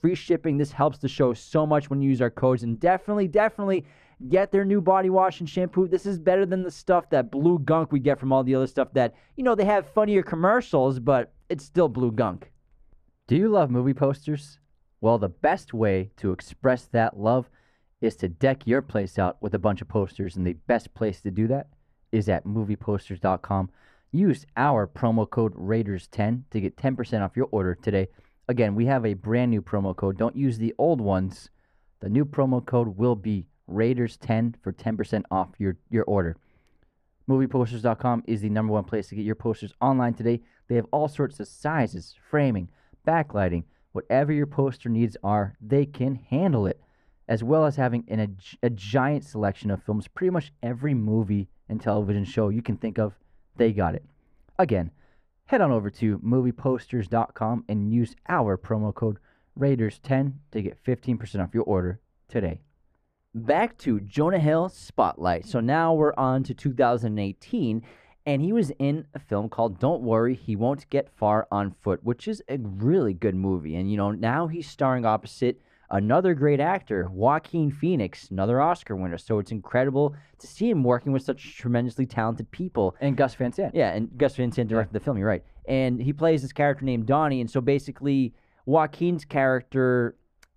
shipping. This helps the show so much when you use our codes. And definitely, definitely get their new body wash and shampoo. This is better than the stuff that blue gunk we get from all the other stuff that, you know, they have funnier commercials, but it's still blue gunk. Do you love movie posters? Well, the best way to express that love is to deck your place out with a bunch of posters. And the best place to do that is at movieposters.com. Use our promo code Raiders10 to get 10% off your order today. Again, we have a brand new promo code. Don't use the old ones. The new promo code will be Raiders10 for 10% off your, your order. Movieposters.com is the number one place to get your posters online today. They have all sorts of sizes, framing, Backlighting, whatever your poster needs are, they can handle it. As well as having an, a, a giant selection of films, pretty much every movie and television show you can think of, they got it. Again, head on over to movieposters.com and use our promo code RAIDERS10 to get 15% off your order today. Back to Jonah Hill Spotlight. So now we're on to 2018 and he was in a film called Don't Worry He Won't Get Far On Foot which is a really good movie and you know now he's starring opposite another great actor Joaquin Phoenix another Oscar winner so it's incredible to see him working with such tremendously talented people and Gus Van Sant Yeah and Gus Van Sant directed yeah. the film you are right and he plays this character named Donnie and so basically Joaquin's character